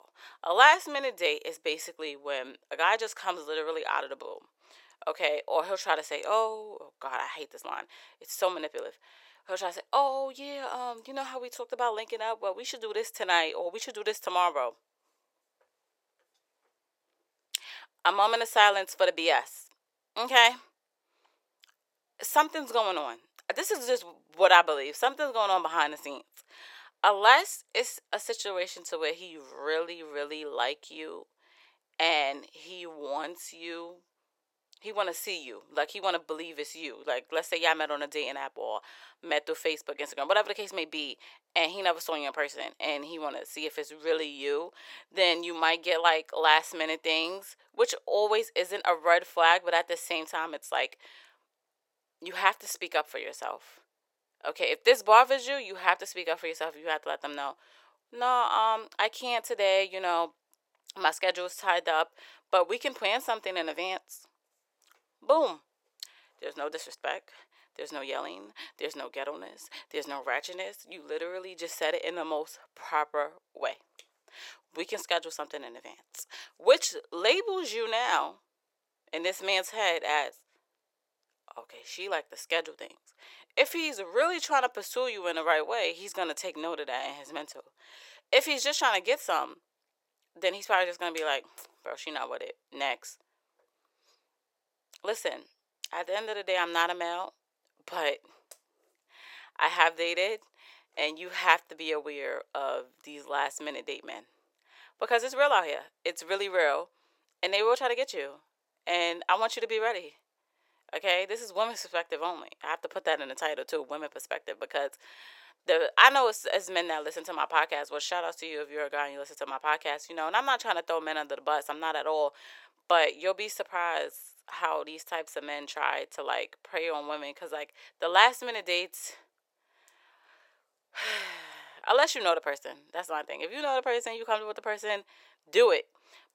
a last minute date is basically when a guy just comes literally out of the blue Okay, or he'll try to say, Oh, oh god, I hate this line. It's so manipulative. He'll try to say, Oh yeah, um, you know how we talked about linking up? Well, we should do this tonight, or we should do this tomorrow. A moment of silence for the BS. Okay. Something's going on. This is just what I believe. Something's going on behind the scenes. Unless it's a situation to where he really, really like you and he wants you he want to see you like he want to believe it's you like let's say y'all met on a date in app or met through Facebook Instagram whatever the case may be and he never saw you in person and he want to see if it's really you then you might get like last minute things which always isn't a red flag but at the same time it's like you have to speak up for yourself okay if this bothers you you have to speak up for yourself you have to let them know no um i can't today you know my schedule is tied up but we can plan something in advance Boom! There's no disrespect. There's no yelling. There's no ghettoness. There's no ratchetness. You literally just said it in the most proper way. We can schedule something in advance, which labels you now in this man's head as okay. She like to schedule things. If he's really trying to pursue you in the right way, he's gonna take note of that in his mental. If he's just trying to get some, then he's probably just gonna be like, bro, she not what it. Next listen at the end of the day i'm not a male but i have dated and you have to be aware of these last minute date men because it's real out here it's really real and they will try to get you and i want you to be ready okay this is women's perspective only i have to put that in the title too women's perspective because the i know as men that listen to my podcast well shout out to you if you're a guy and you listen to my podcast you know and i'm not trying to throw men under the bus i'm not at all but you'll be surprised how these types of men try to like prey on women because like the last minute dates, unless you know the person, that's my thing. If you know the person, you' come to with the person, do it.